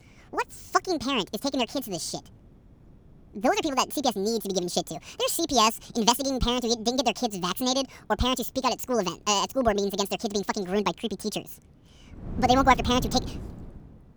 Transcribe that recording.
what fucking parent is taking their kids to this shit those are people that cps needs to be given shit to there's cps investigating parents who didn't get their kids vaccinated or parents who speak out at school event uh, at school board meetings against their kids being fucking groomed by creepy teachers but they won't go after parents who take